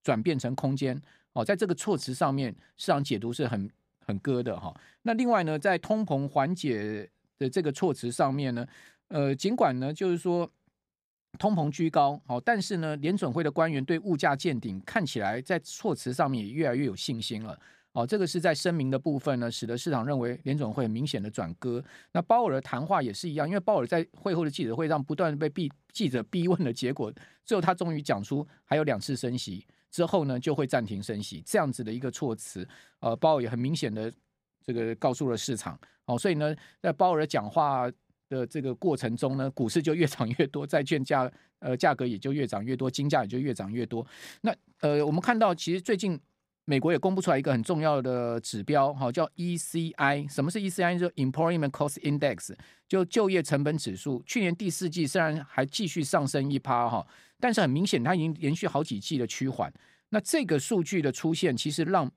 转变成空间哦，在这个措辞上面，市场解读是很。很割的哈，那另外呢，在通膨缓解的这个措辞上面呢，呃，尽管呢，就是说通膨居高，好，但是呢，联准会的官员对物价见顶看起来在措辞上面也越来越有信心了，哦，这个是在声明的部分呢，使得市场认为联准会很明显的转割。那鲍尔的谈话也是一样，因为鲍尔在会后的记者会上不断被逼记者逼问的结果，最后他终于讲出还有两次升息。之后呢，就会暂停升息，这样子的一个措辞，呃，鲍尔也很明显的这个告诉了市场，哦，所以呢，在鲍尔讲话的这个过程中呢，股市就越涨越多，债券价呃价格也就越涨越多，金价也就越涨越多。那呃，我们看到其实最近。美国也公布出来一个很重要的指标，哈，叫 ECI，什么是 ECI？就是 Employment Cost Index，就就业成本指数。去年第四季虽然还继续上升一趴，哈，但是很明显，它已经连续好几季的趋缓。那这个数据的出现，其实让